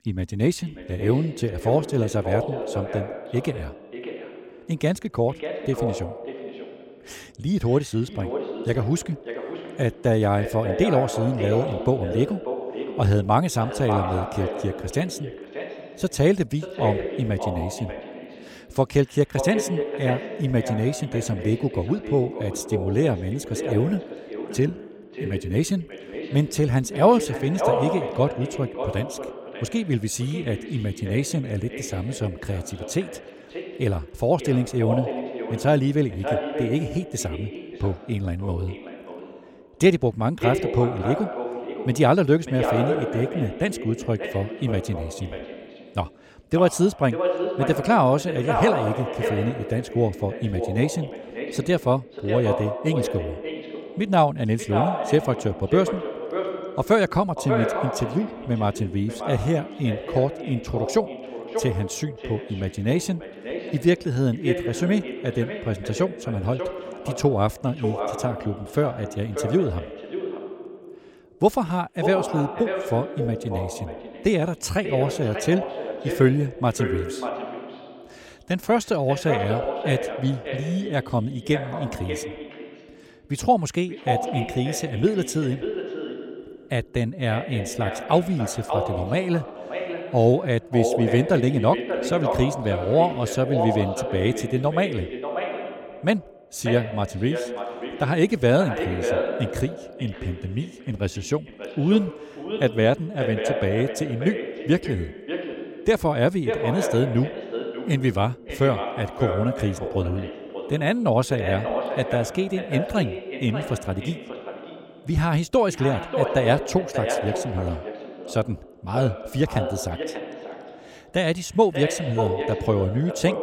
Imagination er evnen til at forestille sig verden, som den ikke er. En ganske kort definition. Lige et hurtigt sidespring. Jeg kan huske, at da jeg for en del år siden lavede en bog om Lego, og havde mange samtaler med Kjeld Kier Christiansen, så talte vi om imagination. For Kjeld Kier Christiansen er imagination det, som Lego går ud på, at stimulere menneskers evne til imagination, men til hans ærgelse findes der ikke et godt udtryk på dansk. Måske vil vi sige, at imagination er lidt det samme som kreativitet eller forestillingsevne, men så alligevel ikke. Det er ikke helt det samme på en eller anden måde. Det har de brugt mange kræfter på i Lego, men de har aldrig lykkes med at finde et dækkende dansk udtryk for imagination. Nå, det var et tidsspring, men det forklarer også, at jeg heller ikke kan finde et dansk ord for imagination, så derfor bruger jeg det engelske ord. Mit navn er Niels Lunde, chefredaktør på Børsen. Og før jeg kommer til mit interview med Martin Reeves, er her en kort introduktion til hans syn på Imagination. I virkeligheden et resume af den præsentation, som han holdt de to aftener i Tatarklubben, før at jeg interviewede ham. Hvorfor har erhvervslivet brug for Imagination? Det er der tre årsager til, ifølge Martin Reeves. Den første årsag er, at vi lige er kommet igennem en krise. Vi tror måske, at en krise er midlertidig, at den er en slags afvielse fra det normale, og at hvis vi venter længe nok, så vil krisen være over, og så vil vi vende tilbage til det normale. Men, siger Martin Reeves, der har ikke været en krise, en krig, en pandemi, en recession, uden at verden er vendt tilbage til en ny virkelighed. Derfor er vi et andet sted nu, end vi var før, at coronakrisen brød ud. Den anden årsag er, at der er sket en ændring inden for strategi. Vi har historisk lært, at der er to slags virksomheder, sådan meget firkantet sagt. Der er de små virksomheder, der prøver nye ting,